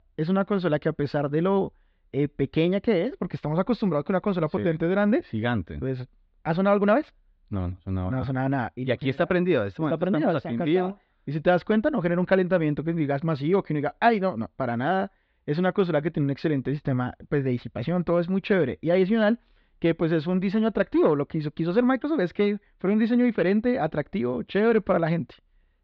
Es una consola que, a pesar de lo eh, pequeña que es, porque estamos acostumbrados que con una consola potente sí, grande. Gigante. Pues, ¿Ha sonado alguna vez? No, no ha no, no sonado nada. Y, y no aquí está nada. prendido. En este está momento, prendido. Aquí en día, y, y si te das cuenta, no genera un calentamiento que no digas más que no diga, ay, no, no, para nada. Es una consola que tiene un excelente sistema, pues, de disipación. Todo es muy chévere. Y adicional, que, pues, es un diseño atractivo. Lo que hizo, quiso hacer Microsoft es que fue un diseño diferente, atractivo, chévere para la gente.